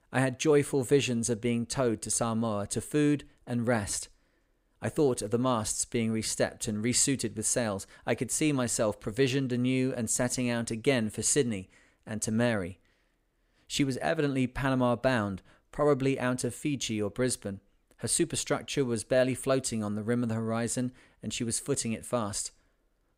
I had joyful visions of being towed to Samoa to food and rest. I thought of the masts being re stepped and re suited with sails. I could see myself provisioned anew and setting out again for Sydney and to Mary. She was evidently Panama bound, probably out of Fiji or Brisbane. Her superstructure was barely floating on the rim of the horizon, and she was footing it fast.